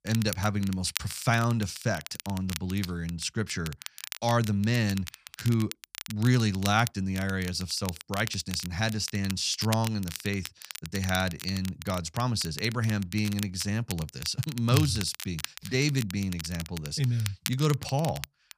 end up having the most profound effect on the believer in scripture are the men who really lacked in the areas of self righteousness and had to stand strong in the faith that they had in God's promises. Abraham being an example of this, Moses being, David being an example of this. Amen. You go to Paul.